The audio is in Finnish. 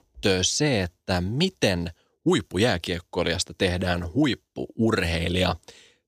se, että miten huippujääkiekkoilijasta tehdään huippuurheilija.